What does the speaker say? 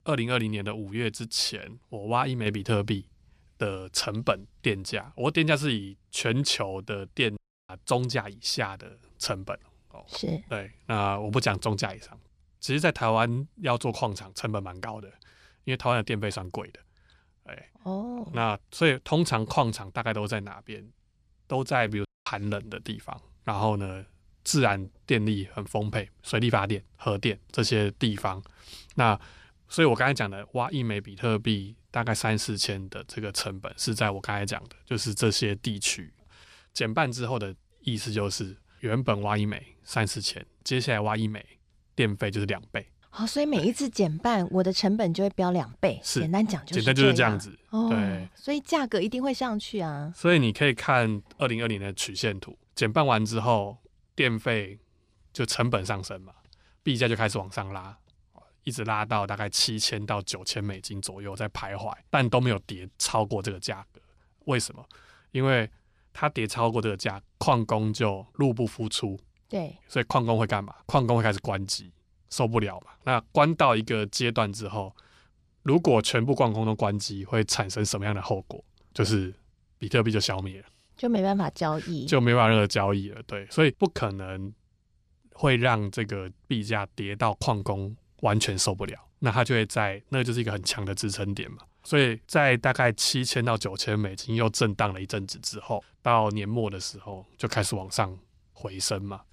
二零二零年的五月之前，我挖一枚比特币。的成本电价，我电价是以全球的电中价以下的成本哦，是对。那我不讲中价以上，其实在台湾要做矿场，成本蛮高的，因为台湾的电费算贵的。哎，哦、oh.，那所以通常矿场大概都在哪边？都在比如寒冷的地方，然后呢，自然电力很丰沛，水力发电、核电这些地方。那所以我刚才讲的挖一枚比特币。大概三四千的这个成本是在我刚才讲的，就是这些地区减半之后的意思，就是原本挖一枚三四千，接下来挖一枚电费就是两倍。好、哦，所以每一次减半，我的成本就会飙两倍。简单讲就,就是这样子。哦、对，所以价格一定会上去啊。所以你可以看二零二零的曲线图，减半完之后电费就成本上升嘛，币价就开始往上拉。一直拉到大概七千到九千美金左右在徘徊，但都没有跌超过这个价格。为什么？因为它跌超过这个价，矿工就入不敷出。对，所以矿工会干嘛？矿工会开始关机，受不了嘛。那关到一个阶段之后，如果全部矿工都关机，会产生什么样的后果？就是比特币就消灭了，就没办法交易，就没办法任何交易了。对，所以不可能会让这个币价跌到矿工。完全受不了，那它就会在那个就是一个很强的支撑点嘛，所以在大概七千到九千美金又震荡了一阵子之后，到年末的时候就开始往上回升嘛，